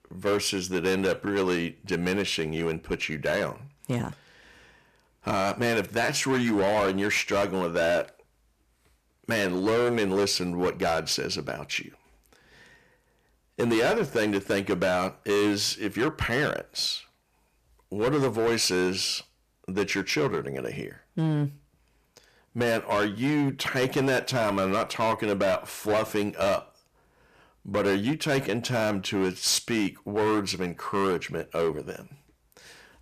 verses that end up really diminishing you and put you down yeah uh, man if that's where you are and you're struggling with that man learn and listen to what god says about you and the other thing to think about is if your parents what are the voices that your children are going to hear mm. man are you taking that time i'm not talking about fluffing up but are you taking time to speak words of encouragement over them